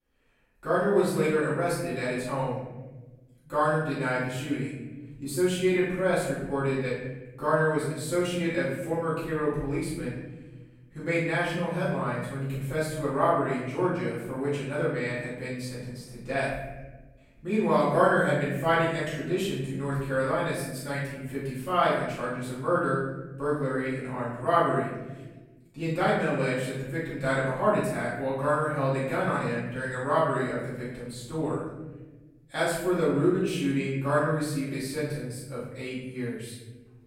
garner was later arrested at his home garner denied the shooting the associated press reported that Garner was an associate of former Cairo policeman who made national headlines when he confessed to a robbery in Georgia for which another man had been sentenced to death. Meanwhile, Garner had been fighting extradition to North Carolina since 1955 on charges of murder, burglary, and armed robbery. The indictment alleged that the victim died of a heart attack while Garner held a gun on him during a robbery of the victim's store. As for the Rubin shooting, Garner received a sentence of eight years